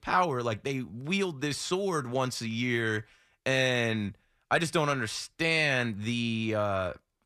power like they wield this sword once a year and i just don't understand the uh